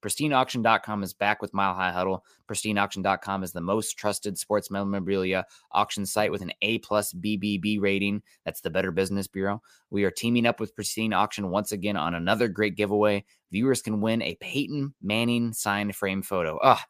PristineAuction.com is back with Mile High Huddle. PristineAuction.com is the most trusted sports memorabilia auction site with an A plus BB rating. That's the Better Business Bureau. We are teaming up with Pristine Auction once again on another great giveaway. Viewers can win a Peyton Manning signed frame photo. Oh,